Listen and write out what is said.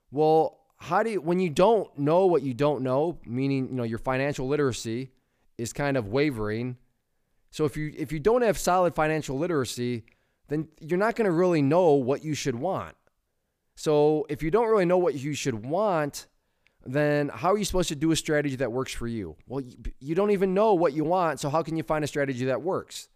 well how do you when you don't know what you don't know meaning you know your financial literacy is kind of wavering so if you if you don't have solid financial literacy then you're not going to really know what you should want so if you don't really know what you should want then how are you supposed to do a strategy that works for you well you, you don't even know what you want so how can you find a strategy that works